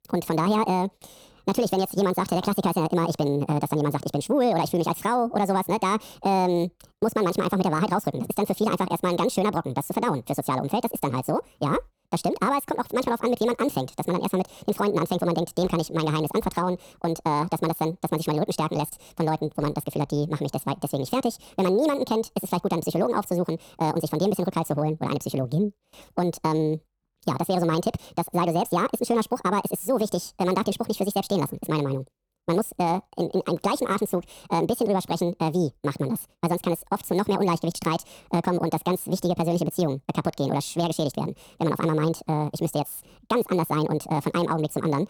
Und von daher äh, natürlich, wenn jetzt jemand sagt, der Klassiker ist ja immer, ich bin, äh, dass dann jemand sagt, ich bin schwul oder ich fühle mich als Frau oder sowas. Ne, da ähm, muss man manchmal einfach mit der Wahrheit rausrücken. Das ist dann für viele einfach erstmal mal ein ganz schöner Brocken, das zu verdauen fürs soziale Umfeld. Das ist dann halt so, ja. Das stimmt, aber es kommt auch manchmal darauf an, mit wem man anfängt, dass man dann erstmal mit den Freunden anfängt, wo man denkt, dem kann ich mein Geheimnis anvertrauen. Und äh, dass man das dann, dass man sich schon mal den Rücken stärken lässt von Leuten, wo man das Gefühl hat, die machen mich deswegen nicht fertig. Wenn man niemanden kennt, ist es vielleicht gut, dann einen Psychologen aufzusuchen äh, und sich von dem ein bisschen Rückhalt zu holen oder eine Psychologin. Und ähm, ja, das wäre so mein Tipp. Das sei du selbst. Ja, ist ein schöner Spruch, aber es ist so wichtig, man darf den Spruch nicht für sich selbst stehen lassen, ist meine Meinung. Man muss äh, in, in einem gleichen Atemzug äh, ein bisschen drüber sprechen, äh, wie macht man das. Weil sonst kann es oft zu noch mehr Ungleichgewichtsstreit äh, kommen und dass ganz wichtige persönliche Beziehungen äh, kaputt gehen oder schwer geschädigt werden. Wenn man auf einmal meint, äh, ich müsste jetzt. Ganz anders sein und äh, von einem Augenblick zum anderen.